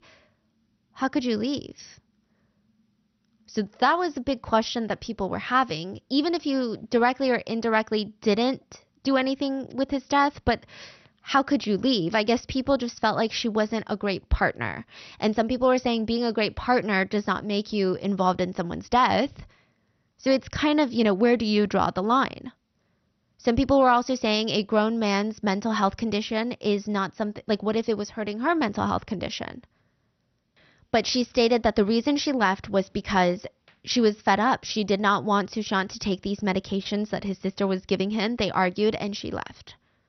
How could you leave? So, that was a big question that people were having, even if you directly or indirectly didn't. Do anything with his death, but how could you leave? I guess people just felt like she wasn't a great partner. And some people were saying being a great partner does not make you involved in someone's death. So it's kind of, you know, where do you draw the line? Some people were also saying a grown man's mental health condition is not something, like, what if it was hurting her mental health condition? But she stated that the reason she left was because. She was fed up. She did not want Sushant to take these medications that his sister was giving him. They argued and she left.